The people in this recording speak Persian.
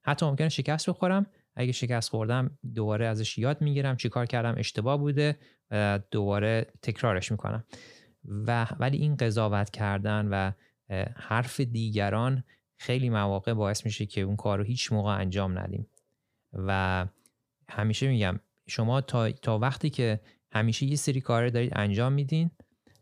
حتی ممکنه شکست بخورم اگه شکست خوردم دوباره ازش یاد میگیرم چی کار کردم اشتباه بوده و دوباره تکرارش میکنم و ولی این قضاوت کردن و حرف دیگران خیلی مواقع باعث میشه که اون کار رو هیچ موقع انجام ندیم و همیشه میگم شما تا, تا وقتی که همیشه یه سری کار دارید انجام میدین